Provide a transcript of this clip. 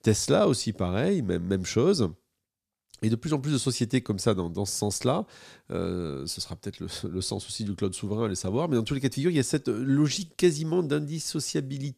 Tesla aussi, pareil, même chose. Et de plus en plus de sociétés comme ça, dans, dans ce sens-là. Euh, ce sera peut-être le, le sens aussi du cloud souverain, allez savoir. Mais dans tous les cas de figure, il y a cette logique quasiment